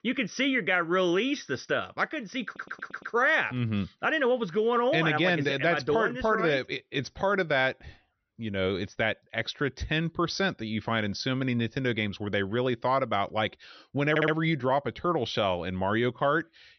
you can see your guy release the stuff i couldn't see crap mm-hmm. i didn't know what was going on and again like, it, that's part, part right? of the, it it's part of that you know, it's that extra 10% that you find in so many Nintendo games where they really thought about, like, whenever you drop a turtle shell in Mario Kart,